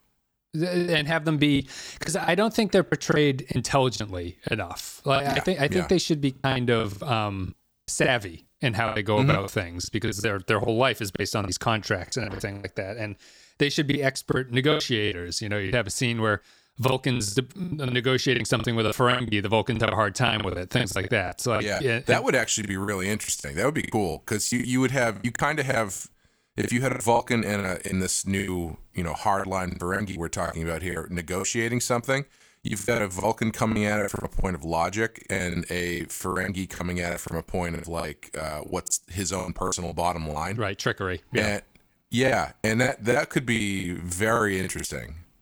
And have them be cuz I don't think they're portrayed intelligently enough. Like yeah. I think I think yeah. they should be kind of um Savvy in how they go mm-hmm. about things because their their whole life is based on these contracts and everything like that, and they should be expert negotiators. You know, you'd have a scene where Vulcans de- negotiating something with a Ferengi, the Vulcans have a hard time with it. Things like that. So like yeah, uh, that would actually be really interesting. That would be cool because you, you would have you kind of have if you had a Vulcan in a in this new you know hardline Ferengi we're talking about here negotiating something you've got a vulcan coming at it from a point of logic and a ferengi coming at it from a point of like uh what's his own personal bottom line right trickery yeah and, yeah and that that could be very interesting